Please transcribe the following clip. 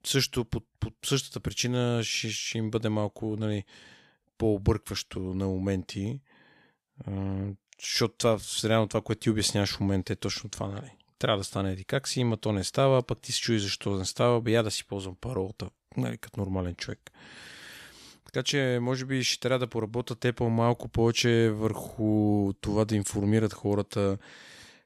също по, същата причина ще, ще, им бъде малко нали, по-объркващо на моменти. А, защото това, това, което ти обясняваш в момента е точно това. Нали. Трябва да стане един как си, има то не става, пък ти се чуй защо не става, бе я да си ползвам паролата нали, като нормален човек. Така че, може би, ще трябва да поработят те по-малко повече върху това да информират хората